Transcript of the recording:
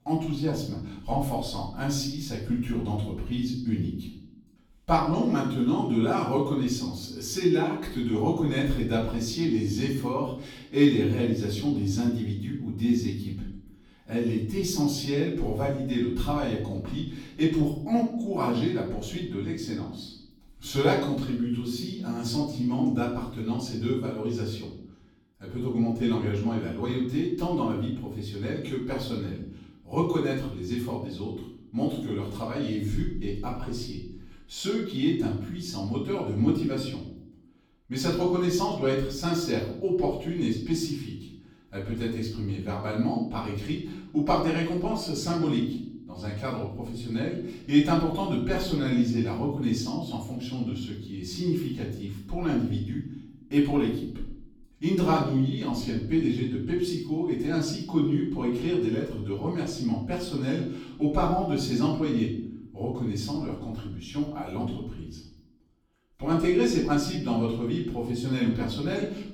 enthousiasme, renforçant ainsi sa culture d'entreprise unique. Parlons maintenant de la reconnaissance. C'est l'acte de reconnaître et d'apprécier les efforts et les réalisations des individus ou des équipes. Elle est essentielle pour valider le travail accompli et pour encourager la poursuite de l'excellence. Cela contribue aussi à un sentiment d'appartenance et de valorisation. Elle peut augmenter l'engagement et la loyauté tant dans la vie professionnelle que personnelle. Reconnaître les efforts des autres montre que leur travail est vu et apprécié, ce qui est un puissant moteur de motivation. Mais cette reconnaissance doit être sincère, opportune et spécifique. Elle peut être exprimée verbalement, par écrit ou par des récompenses symboliques. Dans un cadre professionnel, il est important de personnaliser la reconnaissance en fonction de ce qui est significatif pour l'individu et pour l'équipe. Indra Nouy, ancienne PDG de PepsiCo, était ainsi connue pour écrire des lettres de remerciement personnels aux parents de ses employés, reconnaissant leur contribution à l'entreprise. Pour intégrer ces principes dans votre vie professionnelle ou personnelle,